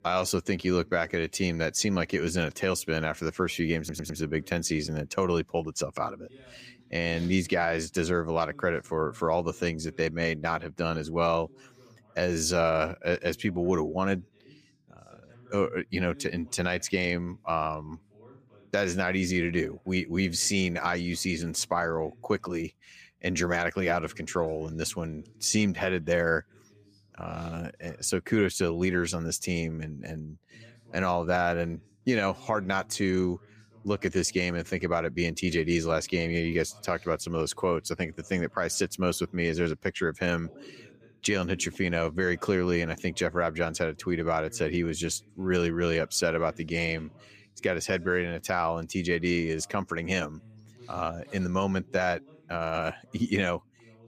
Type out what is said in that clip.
I also think you look back at a team that seemed like it was in a tailspin after the first few games of the Big Ten season and totally pulled itself out of it. And these guys deserve a lot of credit for, for all the things that they may not have done as well as, uh, as people would have wanted. Uh, you know, to, in tonight's game, um, that is not easy to do. We, we've seen IU season spiral quickly and dramatically out of control, and this one seemed headed there uh so kudos to the leaders on this team and and and all of that and you know hard not to look at this game and think about it being TJD's last game you, know, you guys talked about some of those quotes i think the thing that probably sits most with me is there's a picture of him Jalen Hitrofino, very clearly and i think Jeff John's had a tweet about it said he was just really really upset about the game he's got his head buried in a towel and TJD is comforting him uh in the moment that uh, you know